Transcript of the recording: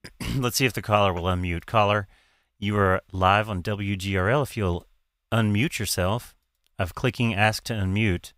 Let's see if the caller will unmute. Caller, you are live on WGRL. If you'll unmute yourself, i clicking ask to unmute,